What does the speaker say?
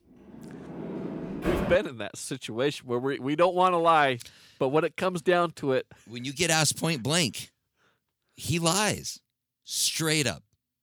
We've been in that situation where we, we don't want to lie, but when it comes down to it, when you get asked point blank, he lies straight up,